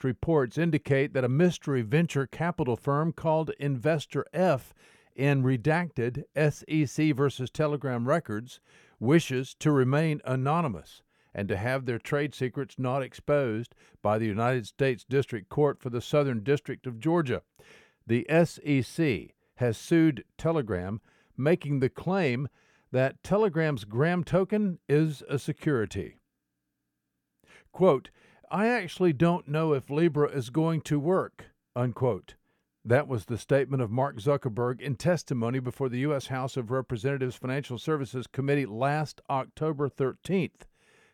reports indicate that a mystery venture capital firm called Investor F in redacted SEC versus Telegram records wishes to remain anonymous and to have their trade secrets not exposed by the United States District Court for the Southern District of Georgia. The SEC has sued Telegram making the claim that telegram's gram token is a security quote i actually don't know if libra is going to work unquote that was the statement of mark zuckerberg in testimony before the u.s. house of representatives financial services committee last october 13th